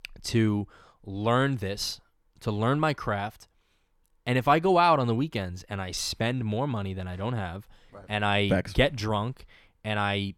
to learn this, to learn my craft. And if I go out on the weekends and I spend more money than I don't have right. and I Thanks. get drunk, and I